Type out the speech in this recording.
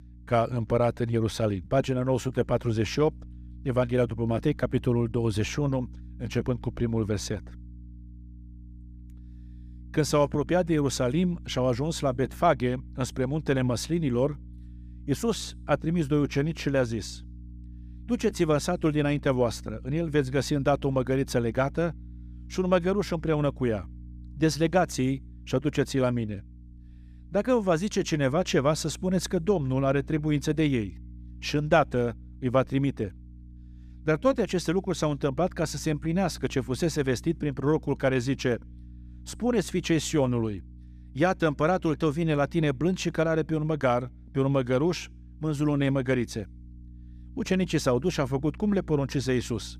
ca împărat în Ierusalim. Pagina 948, Evanghelia după Matei, capitolul 21, începând cu primul verset. Când s-au apropiat de Ierusalim și au ajuns la Betfage, înspre muntele măslinilor, Iisus a trimis doi ucenici și le-a zis, Duceți-vă în satul dinainte voastră, în el veți găsi îndată o măgăriță legată și un măgăruș împreună cu ea. Dezlegați-i și aduceți-i la mine. Dacă vă va zice cineva ceva, să spuneți că Domnul are trebuință de ei și îndată îi va trimite. Dar toate aceste lucruri s-au întâmplat ca să se împlinească ce fusese vestit prin prorocul care zice, spune fiicei Sionului, iată împăratul tău vine la tine blând și călare pe un măgar, pe un măgăruș, mânzul unei măgărițe. Ucenicii s-au dus și au făcut cum le poruncise Iisus.